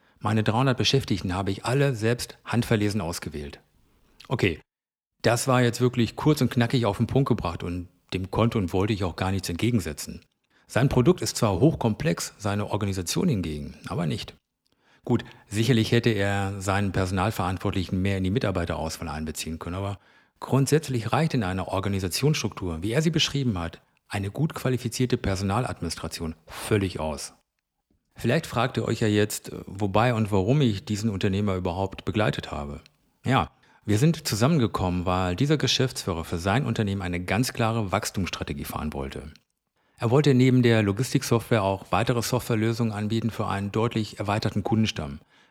Meine 300 Beschäftigten habe ich alle selbst handverlesen ausgewählt. Okay, das war jetzt wirklich kurz und knackig auf den Punkt gebracht und dem konnte und wollte ich auch gar nichts entgegensetzen. Sein Produkt ist zwar hochkomplex, seine Organisation hingegen, aber nicht. Gut, sicherlich hätte er seinen Personalverantwortlichen mehr in die Mitarbeiterauswahl einbeziehen können, aber... Grundsätzlich reicht in einer Organisationsstruktur, wie er sie beschrieben hat, eine gut qualifizierte Personaladministration völlig aus. Vielleicht fragt ihr euch ja jetzt, wobei und warum ich diesen Unternehmer überhaupt begleitet habe. Ja, wir sind zusammengekommen, weil dieser Geschäftsführer für sein Unternehmen eine ganz klare Wachstumsstrategie fahren wollte. Er wollte neben der Logistiksoftware auch weitere Softwarelösungen anbieten für einen deutlich erweiterten Kundenstamm.